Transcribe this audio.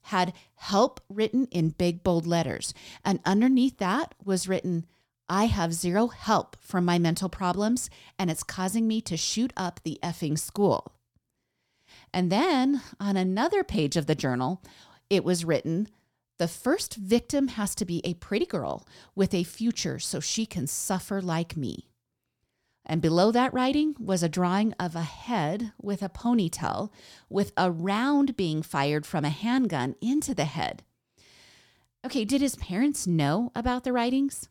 had help written in big bold letters, and underneath that was written, I have zero help from my mental problems and it's causing me to shoot up the effing school. And then, on another page of the journal, it was written, the first victim has to be a pretty girl with a future so she can suffer like me. And below that writing was a drawing of a head with a ponytail with a round being fired from a handgun into the head. Okay, did his parents know about the writings?